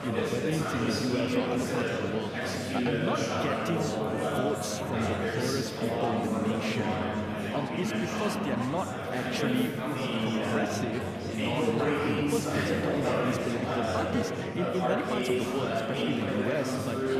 you know, whether it's in the U.S. or other parts of the world, uh, are not getting votes from the poorest people in the nation um, is because they are not actually progressive nor left in the first place. I'm talking about these political parties in in many parts of the world, especially the U.S., but